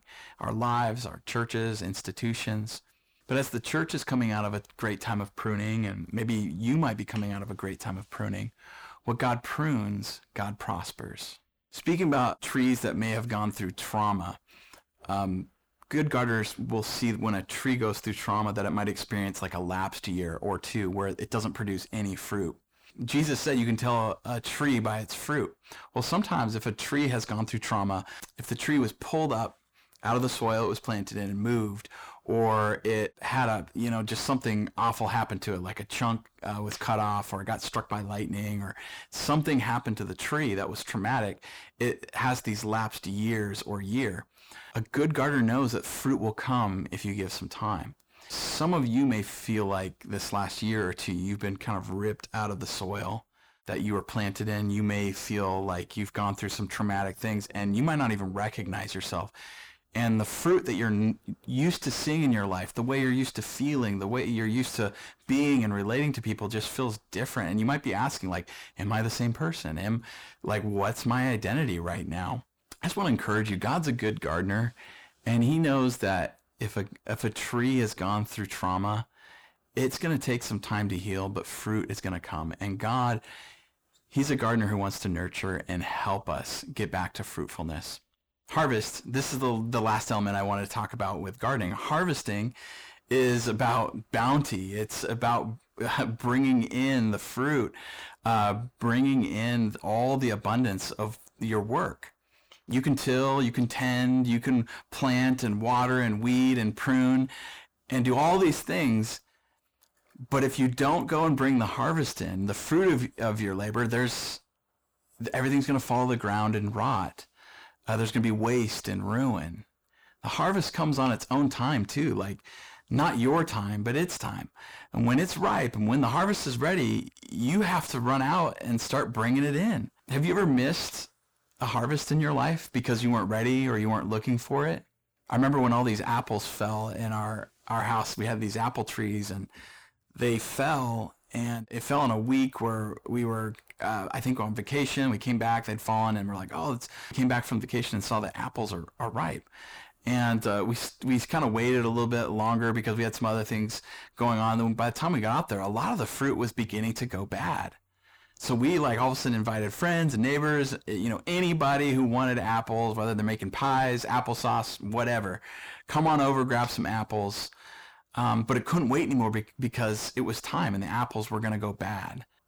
our lives our churches institutions but as the church is coming out of a great time of pruning and maybe you might be coming out of a great time of pruning what god prunes god prospers speaking about trees that may have gone through trauma um, Good gardeners will see when a tree goes through trauma that it might experience like a lapsed year or two where it doesn't produce any fruit. Jesus said you can tell a tree by its fruit. Well, sometimes if a tree has gone through trauma, if the tree was pulled up out of the soil it was planted in and moved, or it had a, you know, just something awful happened to it, like a chunk uh, was cut off or it got struck by lightning or something happened to the tree that was traumatic, it has these lapsed years or year. A good gardener knows that fruit will come if you give some time. Some of you may feel like this last year or two you've been kind of ripped out of the soil that you were planted in. You may feel like you've gone through some traumatic things and you might not even recognize yourself. And the fruit that you're used to seeing in your life, the way you're used to feeling, the way you're used to being and relating to people just feels different and you might be asking like am I the same person? Am like what's my identity right now? I just want to encourage you, God's a good gardener, and He knows that if a, if a tree has gone through trauma, it's going to take some time to heal, but fruit is going to come. And God, He's a gardener who wants to nurture and help us get back to fruitfulness. Harvest. This is the, the last element I want to talk about with gardening. Harvesting is about bounty, it's about bringing in the fruit, uh, bringing in all the abundance of your work you can till you can tend you can plant and water and weed and prune and do all these things but if you don't go and bring the harvest in the fruit of, of your labor there's everything's going to fall to the ground and rot uh, there's going to be waste and ruin the harvest comes on its own time too like not your time but it's time and when it's ripe and when the harvest is ready you have to run out and start bringing it in have you ever missed a harvest in your life because you weren't ready or you weren't looking for it. I remember when all these apples fell in our our house. We had these apple trees and they fell, and it fell in a week where we were, uh, I think, on vacation. We came back, they'd fallen, and we're like, oh, it's came back from vacation and saw the apples are, are ripe. And uh, we, we kind of waited a little bit longer because we had some other things going on. And by the time we got out there, a lot of the fruit was beginning to go bad. So, we like all of a sudden invited friends and neighbors, you know, anybody who wanted apples, whether they're making pies, applesauce, whatever, come on over, grab some apples. Um, but it couldn't wait anymore be- because it was time and the apples were gonna go bad.